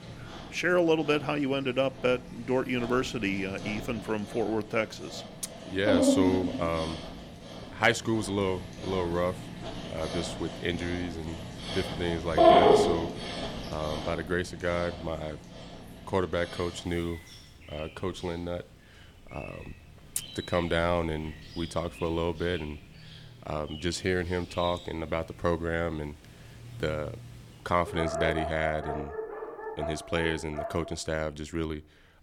share a little bit how you ended up at Dort University, uh, Ethan from Fort Worth, Texas. Yeah. So. Um high school was a little, a little rough uh, just with injuries and different things like that so um, by the grace of god my quarterback coach knew uh, coach lynn nutt um, to come down and we talked for a little bit and um, just hearing him talk and about the program and the confidence that he had in, in his players and the coaching staff just really